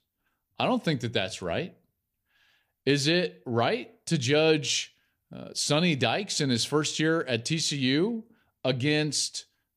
I don't think that that's right. Is it right to judge uh, Sonny Dykes in his first year at TCU against?